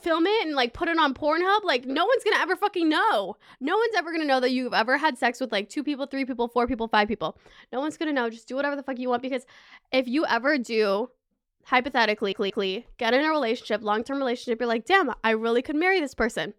Film it and, like, put it on Pornhub? Like, no one's gonna ever fucking know. No one's ever gonna know that you've ever had sex with, like, two people, three people, four people, five people. No one's gonna know. Just do whatever the fuck you want because if you ever do, hypothetically, get in a relationship, long term relationship, you're like, damn, I really could marry this person.